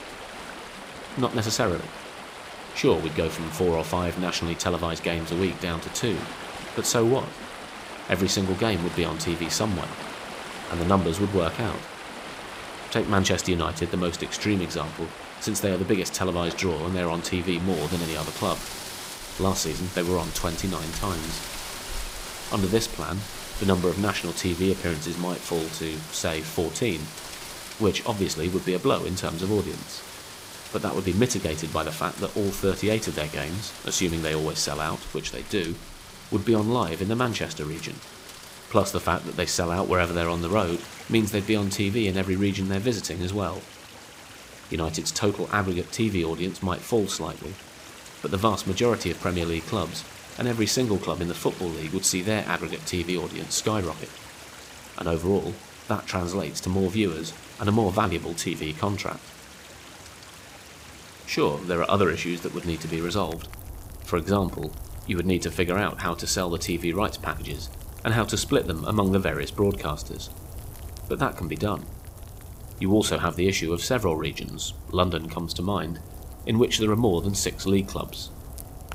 Not necessarily. Sure, we'd go from four or five nationally televised games a week down to two, but so what? Every single game would be on TV somewhere, and the numbers would work out. Take Manchester United, the most extreme example, since they are the biggest televised draw and they're on TV more than any other club. Last season, they were on 29 times. Under this plan, the number of national TV appearances might fall to, say, 14, which obviously would be a blow in terms of audience. But that would be mitigated by the fact that all 38 of their games, assuming they always sell out, which they do, would be on live in the Manchester region. Plus, the fact that they sell out wherever they're on the road means they'd be on TV in every region they're visiting as well. United's total aggregate TV audience might fall slightly, but the vast majority of Premier League clubs and every single club in the Football League would see their aggregate TV audience skyrocket. And overall, that translates to more viewers and a more valuable TV contract. Sure, there are other issues that would need to be resolved. For example, you would need to figure out how to sell the TV rights packages and how to split them among the various broadcasters. But that can be done. You also have the issue of several regions, London comes to mind, in which there are more than six league clubs.